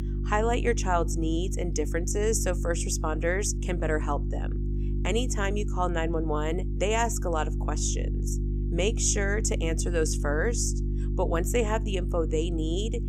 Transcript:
Highlight your child's needs and differences so first responders can better help them. Anytime you call 911, they ask a lot of questions. Make sure to answer those first, but once they have the info they need,